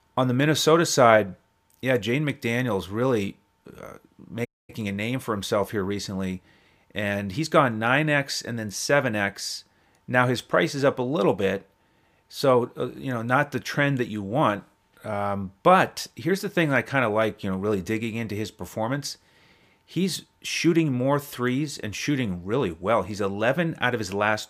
On the Minnesota side, yeah, Jane McDaniel's really uh, making a name for himself here recently, and he's gone nine x and then seven x. Now his price is up a little bit, so uh, you know not the trend that you want. Um, but here's the thing I kind of like, you know, really digging into his performance. He's shooting more threes and shooting really well. He's 11 out of his last